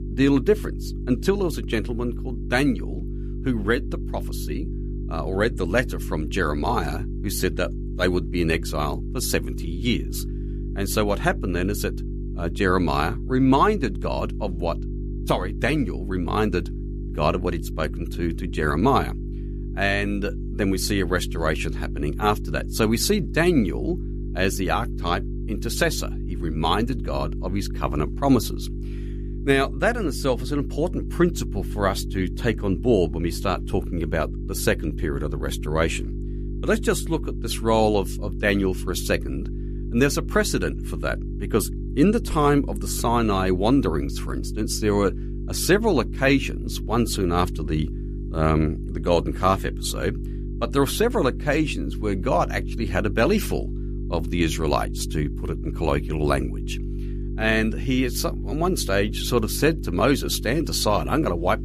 deal of difference until there was a gentleman called Daniel who read the prophecy uh, or read the letter from Jeremiah who said that they would be in exile for 70 years. And so what happened then is that uh, Jeremiah reminded God of what, sorry, Daniel reminded God of what he'd spoken to, to Jeremiah. And then we see a restoration happening after that. So we see Daniel as the archetype intercessor. He reminded God of his covenant promises. Now, that in itself is an important principle for us to take on board when we start talking about the second period of the restoration. But let's just look at this role of, of Daniel for a second. And there's a precedent for that, because in the time of the Sinai wanderings, for instance, there were uh, several occasions, one soon after the um, the golden calf episode but there are several occasions where god actually had a belly full of the israelites to put it in colloquial language and he had, on one stage sort of said to moses stand aside i'm going to wipe